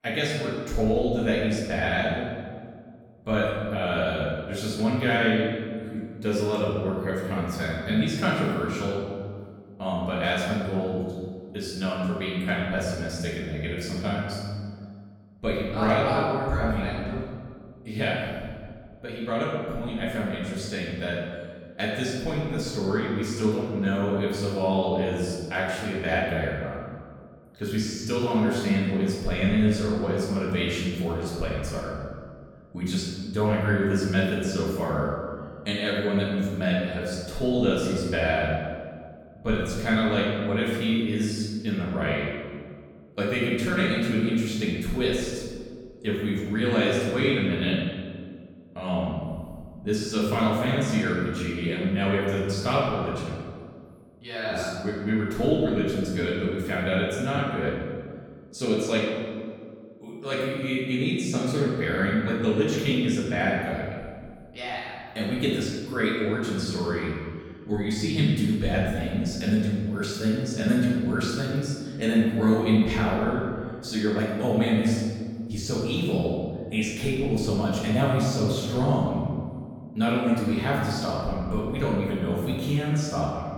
i guess we're told that he's bad but uh, there's this one guy who does a lot of Warcraft content and he's controversial? Um, but Asmongold is known for being kind of pessimistic and negative sometimes. But he not brought in up my a Warcraft point. fandom, yeah. But he brought up a point I found interesting that at this point in the story, we still don't know if Zaval is actually a bad guy or not because we still don't understand what his plan is or what his motivation for his plans are, we just don't agree with his methods so far and everyone that we've met has told us he's bad but it's kind of like what if he is in the right like they could turn it into an interesting twist if we've realized wait a minute um this is a final fantasy rpg and now we have to stop religion yeah we, we were told religion's good but we found out it's not good so it's like like you, you need some sort of bearing like the lich king is a bad guy yeah and we get this great origin story where you see him do bad things and then do worse things and then do worse things and then grow in power so you're like oh man he's he's so evil and he's capable of so much and now he's so strong not only do we have to stop him but we don't even know if we can stop him